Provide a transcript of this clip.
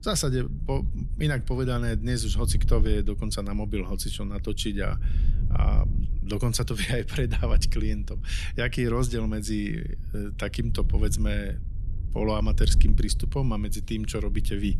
v zásade, inak povedané, dnes už hoci kto vie, dokonca na mobil hoci čo natočiť a, a dokonca to vie aj predávať klientom. Jaký je rozdiel medzi takýmto, povedzme, poloamaterským prístupom a medzi tým, čo robíte vy